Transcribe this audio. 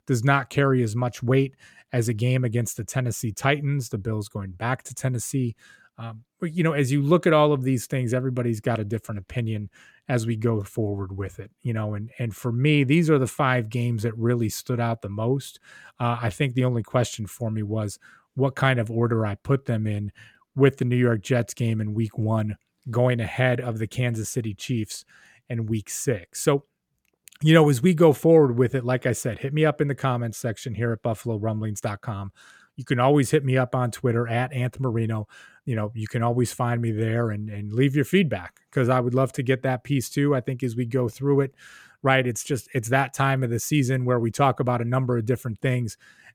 does not carry as much weight as a game against the Tennessee Titans. The Bills going back to Tennessee. Um, you know, as you look at all of these things, everybody's got a different opinion as we go forward with it. You know, and, and for me, these are the five games that really stood out the most. Uh, I think the only question for me was what kind of order I put them in with the New York Jets game in week one going ahead of the Kansas City Chiefs. And week six. So, you know, as we go forward with it, like I said, hit me up in the comments section here at BuffaloRumblings.com. You can always hit me up on Twitter at anthomarino. You know, you can always find me there and, and leave your feedback because I would love to get that piece too. I think as we go through it, right? It's just it's that time of the season where we talk about a number of different things.